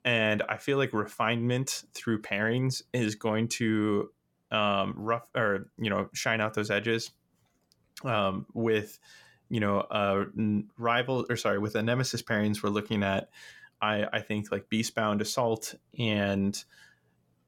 And I feel like refinement through pairings is going to. Um, rough or you know shine out those edges um with you know a rival or sorry with a nemesis pairings we're looking at i i think like beast bound assault and